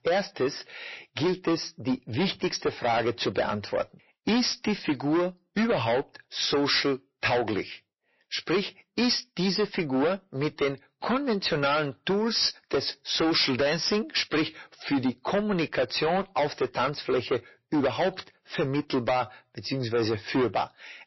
erstes gilt es, die wichtigste Frage zu beantworten. Ist die Figur überhaupt social tauglich? Sprich, ist diese Figur mit den konventionalen Tools des Social Dancing, sprich, für die Kommunikation auf der Tanzfläche überhaupt vermittelbar bzw. führbar?